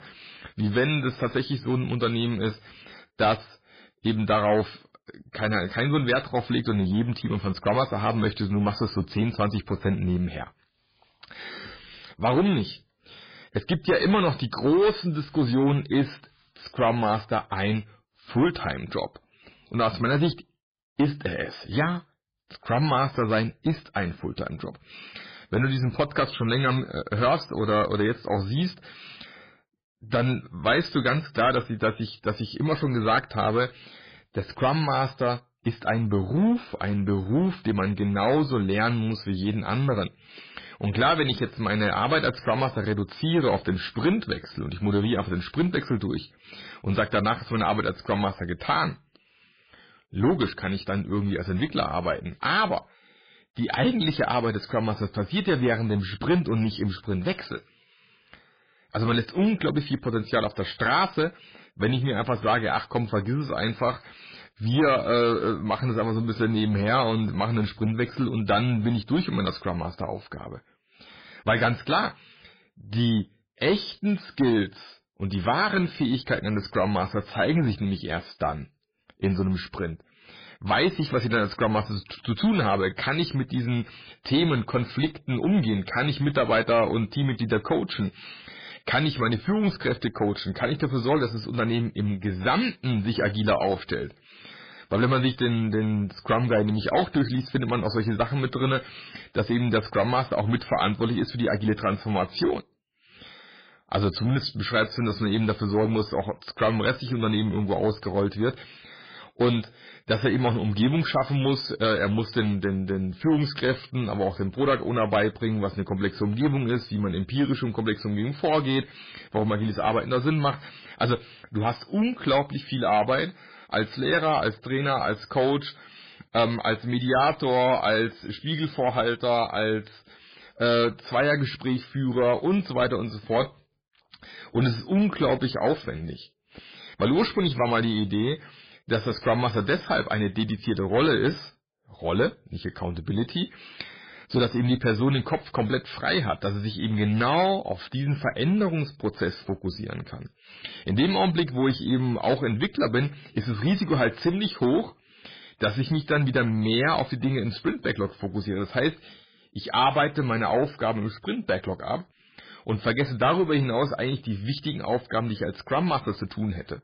wie wenn das tatsächlich so ein Unternehmen ist, das eben darauf. Keine, keinen so einen Wert drauf legt und in jedem Team von Scrum Master haben möchte, du machst es so 10-20% nebenher. Warum nicht? Es gibt ja immer noch die großen Diskussionen, ist Scrum Master ein Fulltime-Job? Und aus meiner Sicht ist er es. Ja, Scrum Master sein ist ein Fulltime-Job. Wenn du diesen Podcast schon länger hörst oder, oder jetzt auch siehst, dann weißt du ganz klar, dass ich, dass ich, dass ich immer schon gesagt habe... Der Scrum Master ist ein Beruf, ein Beruf, den man genauso lernen muss wie jeden anderen. Und klar, wenn ich jetzt meine Arbeit als Scrum Master reduziere auf den Sprintwechsel und ich moderiere einfach den Sprintwechsel durch und sage danach ist meine Arbeit als Scrum Master getan, logisch kann ich dann irgendwie als Entwickler arbeiten. Aber die eigentliche Arbeit des Scrum Masters passiert ja während dem Sprint und nicht im Sprintwechsel. Also man lässt unglaublich viel Potenzial auf der Straße, wenn ich mir einfach sage, ach komm, vergiss es einfach. Wir äh, machen das einfach so ein bisschen nebenher und machen einen Sprintwechsel und dann bin ich durch mit meiner Scrum Master Aufgabe. Weil ganz klar die echten Skills und die wahren Fähigkeiten eines Scrum Master zeigen sich nämlich erst dann in so einem Sprint. Weiß ich, was ich dann als Scrum Master zu tun habe? Kann ich mit diesen Themen Konflikten umgehen? Kann ich Mitarbeiter und Teammitglieder coachen? Kann ich meine Führungskräfte coachen? Kann ich dafür sorgen, dass das Unternehmen im Gesamten sich agiler aufstellt? Weil wenn man sich den, den Scrum Guide nämlich auch durchliest, findet man auch solche Sachen mit drinne, dass eben der Scrum Master auch mitverantwortlich ist für die agile Transformation. Also zumindest beschreibt es, denn, dass man eben dafür sorgen muss, dass auch Scrum im Unternehmen irgendwo ausgerollt wird. Und dass er eben auch eine Umgebung schaffen muss. Er muss den, den, den Führungskräften, aber auch den Product Owner beibringen, was eine komplexe Umgebung ist, wie man empirisch und komplexe Umgebung vorgeht, warum man diese Arbeit in der Sinn macht. Also du hast unglaublich viel Arbeit als Lehrer, als Trainer, als Coach, ähm, als Mediator, als Spiegelvorhalter, als äh, Zweiergesprächsführer und so weiter und so fort. Und es ist unglaublich aufwendig. Weil ursprünglich war mal die Idee dass der Scrum Master deshalb eine dedizierte Rolle ist, Rolle, nicht Accountability, so dass eben die Person den Kopf komplett frei hat, dass sie sich eben genau auf diesen Veränderungsprozess fokussieren kann. In dem Augenblick, wo ich eben auch Entwickler bin, ist das Risiko halt ziemlich hoch, dass ich mich dann wieder mehr auf die Dinge im Sprint Backlog fokussiere. Das heißt, ich arbeite meine Aufgaben im Sprint Backlog ab und vergesse darüber hinaus eigentlich die wichtigen Aufgaben, die ich als Scrum Master zu tun hätte.